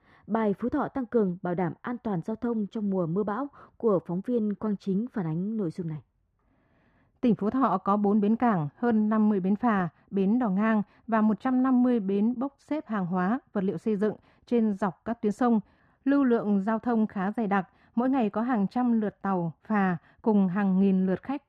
Bài Phú Thọ tăng cường bảo đảm an toàn giao thông trong mùa mưa bão của phóng viên Quang Chính phản ánh nội dung này. Tỉnh Phú Thọ có 4 bến cảng, hơn 50 bến phà, bến đò ngang và 150 bến bốc xếp hàng hóa, vật liệu xây dựng trên dọc các tuyến sông lưu lượng giao thông khá dày đặc mỗi ngày có hàng trăm lượt tàu phà cùng hàng nghìn lượt khách